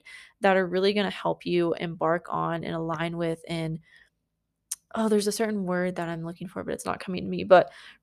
that are really going to help you embark on and align with. And oh, there's a certain word that I'm looking for, but it's not coming to me. But